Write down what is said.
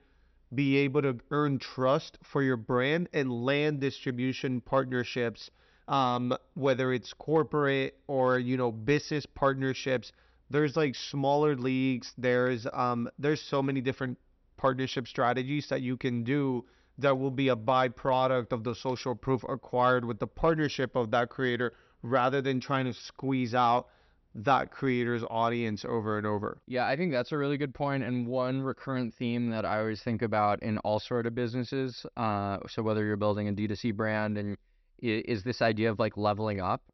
be able to earn trust for your brand and land distribution partnerships um, whether it's corporate or you know business partnerships there's like smaller leagues there's um, there's so many different partnership strategies that you can do that will be a byproduct of the social proof acquired with the partnership of that creator rather than trying to squeeze out that creator's audience over and over yeah i think that's a really good point and one recurrent theme that i always think about in all sort of businesses uh, so whether you're building a d2c brand and is this idea of like leveling up